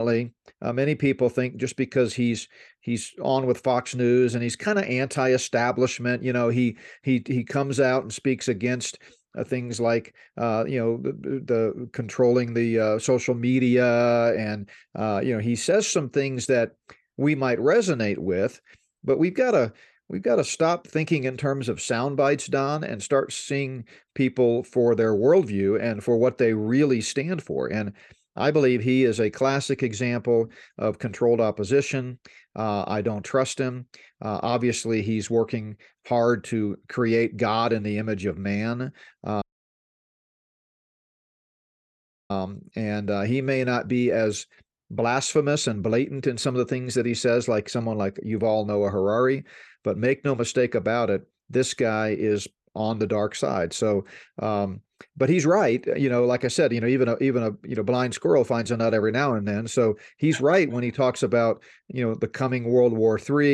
uh, many people think just because he's he's on with Fox News and he's kind of anti-establishment, you know, he he he comes out and speaks against things like uh, you know the, the controlling the uh, social media and uh, you know he says some things that we might resonate with but we've got to we've got to stop thinking in terms of sound bites don and start seeing people for their worldview and for what they really stand for and i believe he is a classic example of controlled opposition uh, i don't trust him uh, obviously he's working hard to create god in the image of man um, and uh, he may not be as blasphemous and blatant in some of the things that he says like someone like you've all know a harari but make no mistake about it this guy is On the dark side, so, um, but he's right. You know, like I said, you know, even a even a you know blind squirrel finds a nut every now and then. So he's right when he talks about you know the coming World War